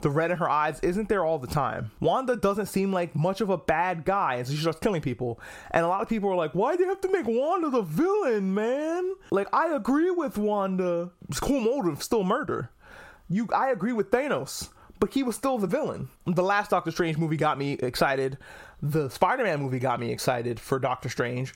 the red in her eyes isn't there all the time wanda doesn't seem like much of a bad guy and so she starts killing people and a lot of people are like why do you have to make wanda the villain man like i agree with wanda it's a cool motive, still murder You, i agree with thanos but he was still the villain the last doctor strange movie got me excited the spider-man movie got me excited for doctor strange